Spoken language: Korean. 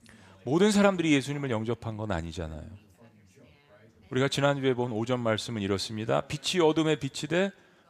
모든 사람들이 예수님을 영접한 건 아니잖아요. 우리가 지난주에 본 오전 말씀은 이렇습니다. 빛이 어둠에 빛이 돼